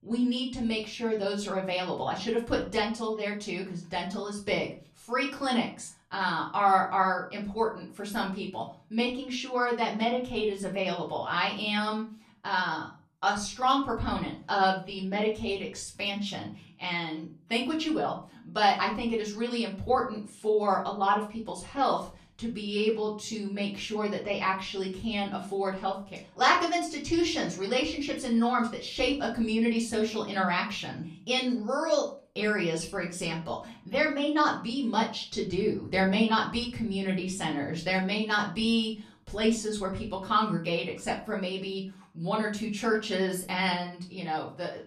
we need to make sure those are available i should have put dental there too because dental is big free clinics uh, are are important for some people making sure that medicaid is available i am uh, a strong proponent of the medicaid expansion and think what you will but i think it is really important for a lot of people's health to be able to make sure that they actually can afford health care lack of institutions relationships and norms that shape a community social interaction in rural areas for example there may not be much to do there may not be community centers there may not be places where people congregate except for maybe one or two churches and you know the